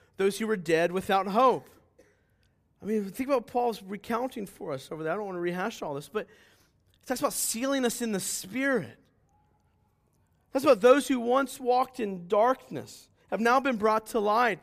Those who were dead without hope—I mean, think about what Paul's recounting for us over there. I don't want to rehash all this, but it's about sealing us in the Spirit. That's about those who once walked in darkness have now been brought to light.